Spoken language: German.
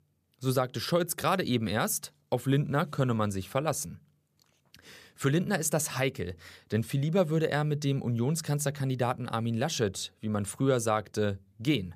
So sagte Scholz gerade eben erst, auf Lindner könne man sich verlassen. Für Lindner ist das heikel, denn viel lieber würde er mit dem Unionskanzlerkandidaten Armin Laschet, wie man früher sagte, gehen.